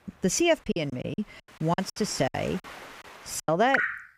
The CFP in me wants to say sell that